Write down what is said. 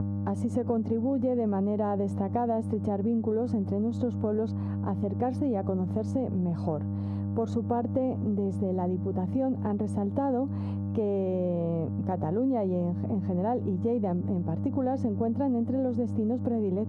así se contribuye de manera destacada a estrechar vínculos entre nuestros pueblos, a acercarse y a conocerse mejor. Por su parte, desde la Diputación han resaltado que Cataluña y en, en general y Lleida en particular se encuentran entre los destinos